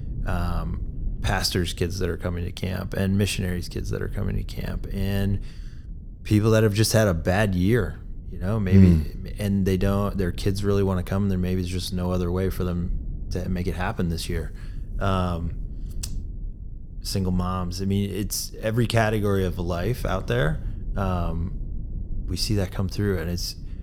um, pastors, kids that are coming to camp and missionaries, kids that are coming to camp and people that have just had a bad year, you know, maybe, mm. and they don't, their kids really want to come and there. Maybe there's just no other way for them to make it happen this year. Um, single moms, I mean, it's every category of life out there, um, we see that come through, and it's